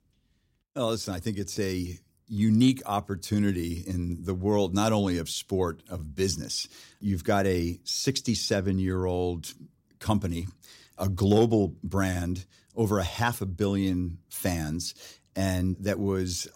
listen, I think it's a unique opportunity in the world, not only of sport, of business. You've got a 67-year-old company, a global brand, over a half a billion fans. And that was,